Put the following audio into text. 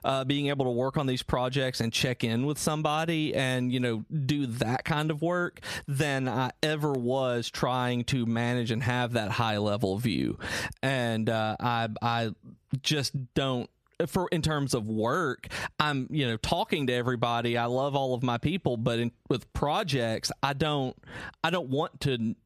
uh, being able to work on these projects and check in with somebody and, you know, do that kind of work than I ever was trying to manage and have that high level view. And uh, I, I just don't for in terms of work, I'm, you know, talking to everybody. I love all of my people, but in with projects, I don't I don't want to